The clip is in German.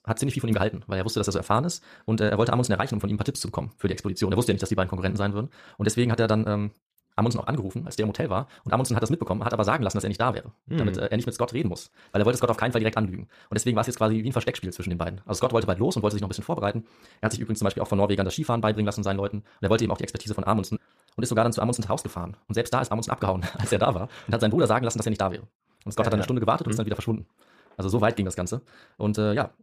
hat ziemlich viel von ihm gehalten, weil er wusste, dass er so erfahren ist. Und er wollte Amundsen erreichen, um von ihm ein paar Tipps zu bekommen für die Expedition. Er wusste ja nicht, dass die beiden Konkurrenten sein würden. Und deswegen hat er dann Amundsen auch angerufen, als der im Hotel war. Und Amundsen hat das mitbekommen, hat aber sagen lassen, dass er nicht da wäre, mhm. damit er nicht mit Scott reden muss. Weil er wollte es Gott auf keinen Fall direkt anlügen und deswegen war es jetzt quasi wie ein Versteckspiel zwischen den beiden. Also Gott wollte bald los und wollte sich noch ein bisschen vorbereiten. Er hat sich übrigens zum Beispiel auch von Norwegern das Skifahren beibringen lassen seinen Leuten und er wollte eben auch die Expertise von Amundsen und ist sogar dann zu Amundsen's Haus gefahren und selbst da ist Amundsen abgehauen, als er da war und hat seinen Bruder sagen lassen, dass er nicht da wäre. Und Gott okay, hat dann ja. eine Stunde gewartet und mhm. ist dann wieder verschwunden. Also so weit ging das Ganze und äh, ja.